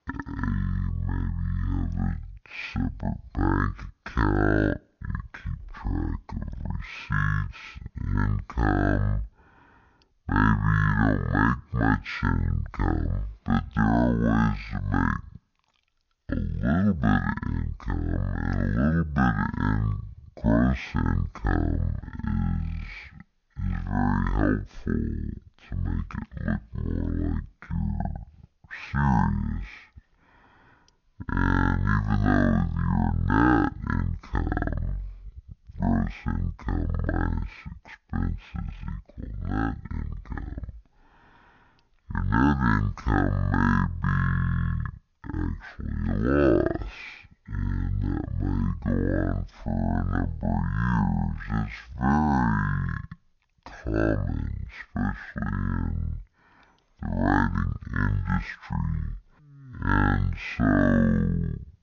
a, maybe you have a separate bank account you keep track of receipts and income maybe you don't make much income but there are ways to make a little bit of income and a little bit of in, gross income is, is very helpful to make it look more like you're serious and even though your net income gross income minus expenses equal net income your net income may be actually a loss, and that may go on for a number of years. It's very common, especially in the writing industry. And so